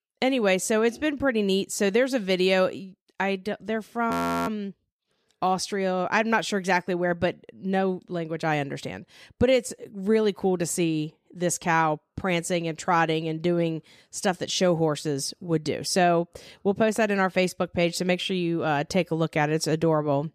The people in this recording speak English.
anyway, so it's been pretty neat. So there's a video I d- they're from Austria. I'm not sure exactly where but no language I understand. But it's really cool to see this cow prancing and trotting and doing stuff that show horses would do. So we'll post that in our Facebook page. So make sure you uh, take a look at it. It's adorable.